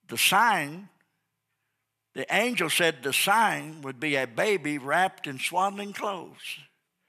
the sign the angel said the sign would be a baby wrapped in swaddling clothes